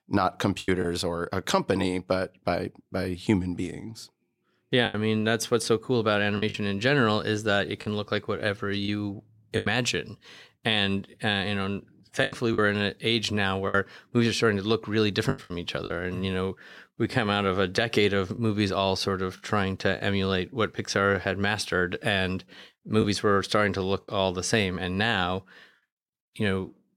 not computers or a company but by by human beings yeah i mean that's what's so cool about animation in general is that it can look like whatever you imagine and uh, you know thankfully we're in an age now where movies are starting to look really different from each other and you know we come out of a decade of movies all sort of trying to emulate what pixar had mastered and movies were starting to look all the same and now you know